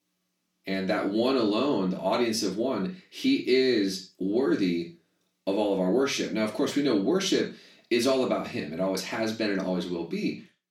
and that one alone the audience of one he is worthy of all of our worship now of course we know worship is all about him it always has been and always will be